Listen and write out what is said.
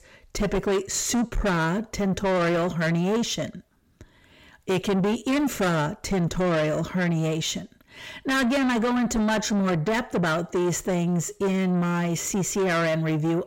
typically supratentorial herniation, it can be infratentorial herniation. Now, again, I go into much more depth about these things in my CCRN review